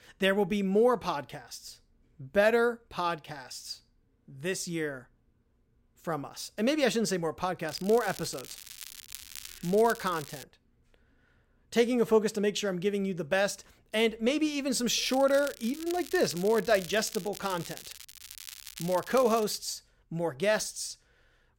There will be more podcasts, better podcasts this year from us. And maybe I shouldn't say more podcasts, more episodes, more content. Taking a focus to make sure I'm giving you the best and maybe even some shorter, even like this, more digestible content. More co hosts, more guests,